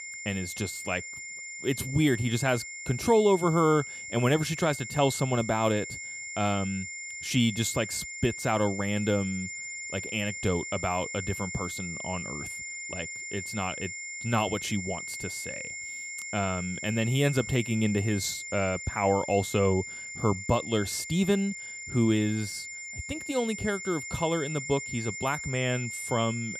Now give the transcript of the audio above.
and is just like, it's weird. He just has control over her, and whenever she tries to tell someone about it, um, she just like spits out a random like anecdote about a different person on Earth. Like it's not it. Not what she wants to say. Um, and then he ends up taking into his uh, power also her butler, Stephen, who is, I think, the only character of color in the book. He's a black man from